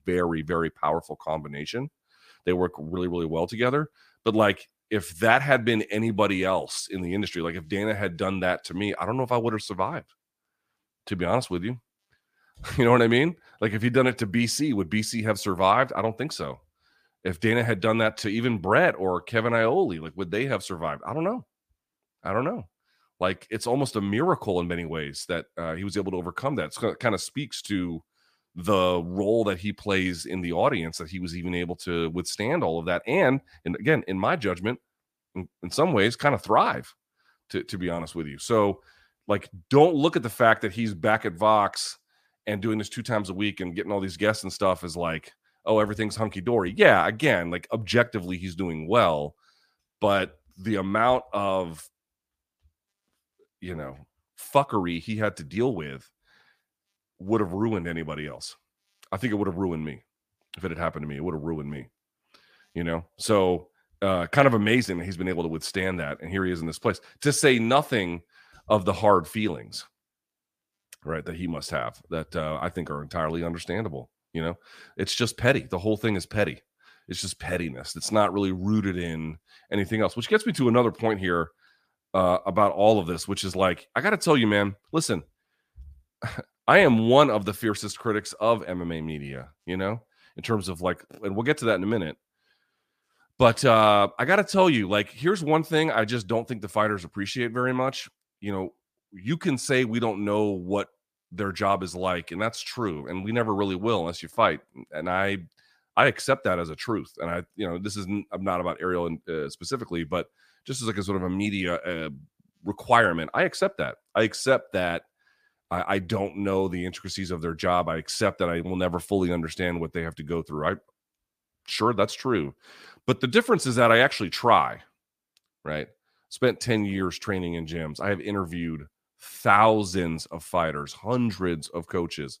very, very powerful combination. They work really, really well together. But like, if that had been anybody else in the industry, like if Dana had done that to me, I don't know if I would have survived, to be honest with you. you know what I mean? Like, if he'd done it to BC, would BC have survived? I don't think so. If Dana had done that to even Brett or Kevin Ioli, like would they have survived? I don't know. I don't know. Like it's almost a miracle in many ways that uh, he was able to overcome that. It kind, of, kind of speaks to the role that he plays in the audience that he was even able to withstand all of that. And, and again, in my judgment, in, in some ways, kind of thrive. To, to be honest with you, so like don't look at the fact that he's back at Vox and doing this two times a week and getting all these guests and stuff is like. Oh, everything's hunky dory. Yeah, again, like objectively, he's doing well, but the amount of, you know, fuckery he had to deal with would have ruined anybody else. I think it would have ruined me if it had happened to me. It would have ruined me, you know? So, uh, kind of amazing that he's been able to withstand that. And here he is in this place, to say nothing of the hard feelings, right, that he must have that uh, I think are entirely understandable. You know it's just petty the whole thing is petty it's just pettiness it's not really rooted in anything else which gets me to another point here uh about all of this which is like i gotta tell you man listen i am one of the fiercest critics of mma media you know in terms of like and we'll get to that in a minute but uh i gotta tell you like here's one thing i just don't think the fighters appreciate very much you know you can say we don't know what their job is like and that's true and we never really will unless you fight and i i accept that as a truth and i you know this is i'm not about ariel and uh, specifically but just as like a sort of a media uh, requirement i accept that i accept that I, I don't know the intricacies of their job i accept that i will never fully understand what they have to go through i sure that's true but the difference is that i actually try right spent 10 years training in gyms i have interviewed thousands of fighters, hundreds of coaches,